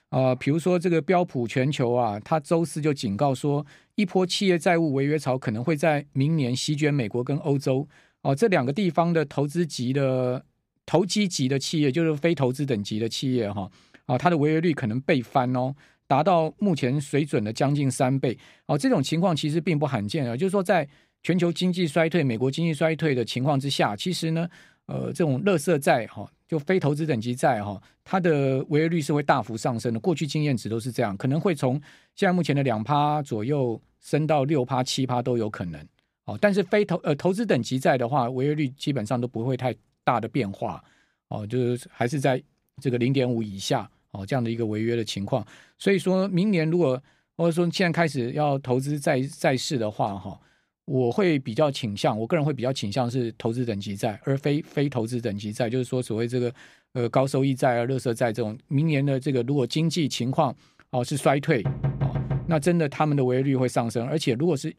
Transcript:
哦呃。比如说这个标普全球啊，它周四就警告说，一波企业债务违约潮可能会在明年席卷美国跟欧洲哦，这两个地方的投资级的。投机级的企业就是非投资等级的企业哈啊，它的违约率可能倍翻哦，达到目前水准的将近三倍。哦，这种情况其实并不罕见啊，就是说在全球经济衰退、美国经济衰退的情况之下，其实呢，呃，这种垃圾债哈，就非投资等级债哈，它的违约率是会大幅上升的。过去经验值都是这样，可能会从现在目前的两趴左右升到六趴、七趴都有可能。哦，但是非投呃投资等级债的话，违约率基本上都不会太。大的变化，哦，就是还是在这个零点五以下哦这样的一个违约的情况，所以说明年如果或者说现在开始要投资再债市的话哈、哦，我会比较倾向，我个人会比较倾向是投资等级债而非非投资等级债，就是说所谓这个呃高收益债啊、垃圾债这种，明年的这个如果经济情况哦是衰退哦。那真的，他们的违约率会上升，而且如果是